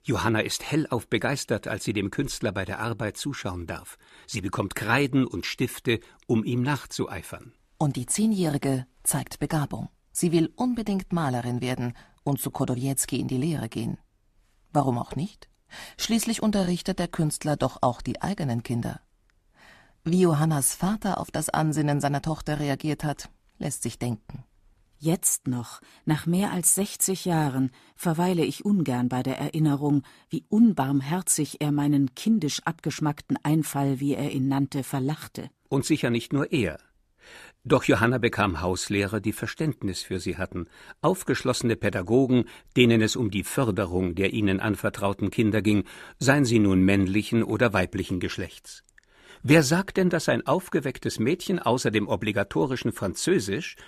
Johanna ist hellauf begeistert, als sie dem Künstler bei der Arbeit zuschauen darf. Sie bekommt Kreiden und Stifte, um ihm nachzueifern. Und die Zehnjährige zeigt Begabung. Sie will unbedingt Malerin werden und zu Kodowiecki in die Lehre gehen. Warum auch nicht? Schließlich unterrichtet der Künstler doch auch die eigenen Kinder. Wie Johannas Vater auf das Ansinnen seiner Tochter reagiert hat, lässt sich denken. Jetzt noch, nach mehr als sechzig Jahren, verweile ich ungern bei der Erinnerung, wie unbarmherzig er meinen kindisch abgeschmackten Einfall, wie er ihn nannte, verlachte. Und sicher nicht nur er. Doch Johanna bekam Hauslehrer, die Verständnis für sie hatten, aufgeschlossene Pädagogen, denen es um die Förderung der ihnen anvertrauten Kinder ging, seien sie nun männlichen oder weiblichen Geschlechts. Wer sagt denn, dass ein aufgewecktes Mädchen außer dem obligatorischen Französisch,